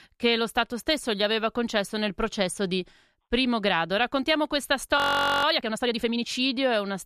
che lo stato stesso gli aveva concesso nel processo di primo grado. Raccontiamo questa storia che è una storia di femminicidio, è una